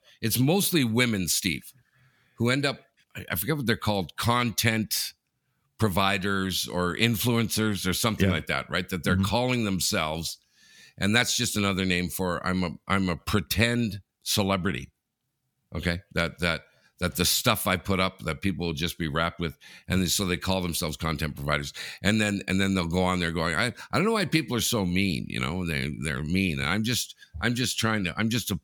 it's mostly women steve who end up i forget what they're called content Providers or influencers or something yeah. like that, right? That they're mm-hmm. calling themselves, and that's just another name for I'm a I'm a pretend celebrity, okay? That that that the stuff I put up that people will just be wrapped with, and they, so they call themselves content providers, and then and then they'll go on there going, I, I don't know why people are so mean, you know? They they're mean, and I'm just I'm just trying to I'm just a